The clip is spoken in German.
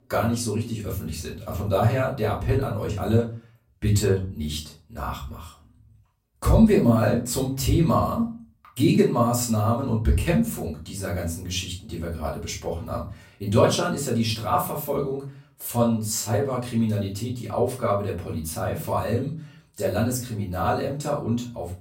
gar nicht so richtig öffentlich sind. Von daher der Appell an euch alle, bitte nicht nachmachen. Kommen wir mal zum Thema Gegenmaßnahmen und Bekämpfung dieser ganzen Geschichten, die wir gerade besprochen haben. In Deutschland ist ja die Strafverfolgung von Cyberkriminalität die Aufgabe der Polizei, vor allem der Landeskriminalämter und auf